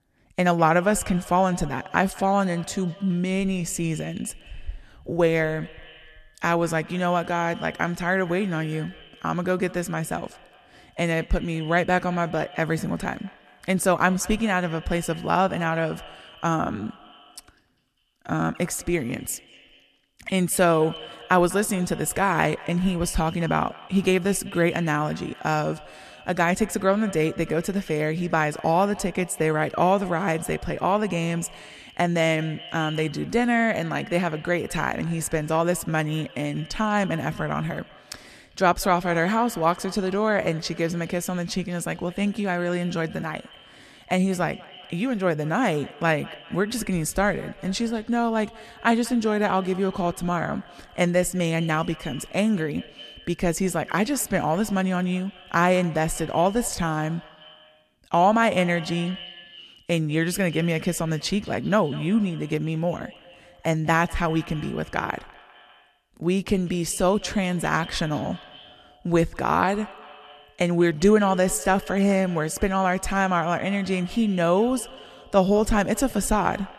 and a lot of us can fall into that i've fallen into many seasons where i was like you know what god like i'm tired of waiting on you i'm gonna go get this myself and it put me right back on my butt every single time and so i'm speaking out of a place of love and out of um um experience and so I was listening to this guy, and he was talking about. He gave this great analogy of a guy takes a girl on a the date, they go to the fair, he buys all the tickets, they ride all the rides, they play all the games, and then um, they do dinner and like they have a great time. And he spends all this money and time and effort on her, drops her off at her house, walks her to the door, and she gives him a kiss on the cheek and is like, Well, thank you. I really enjoyed the night. And he's like, You enjoy the night, like, we're just getting started. And she's like, No, like, I just enjoyed it. I'll give you a call tomorrow. And this man now becomes angry because he's like, I just spent all this money on you, I invested all this time, all my energy, and you're just going to give me a kiss on the cheek. Like, no, you need to give me more. And that's how we can be with God, we can be so transactional with God. And we're doing all this stuff for him. We're spending all our time, our, all our energy, and he knows the whole time. It's a facade.